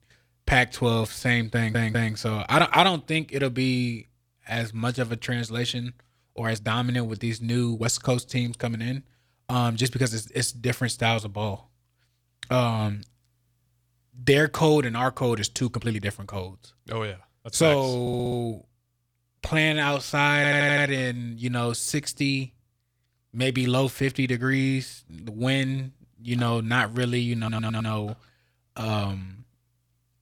Pac Twelve, same thing. So I don't I don't think it'll be as much of a translation or as dominant with these new West Coast teams coming in, um, just because it's, it's different styles of ball. Um, their code and our code is two completely different codes. Oh yeah. That's so nice. playing outside in you know, sixty, maybe low fifty degrees, the wind, you know, not really, you know, um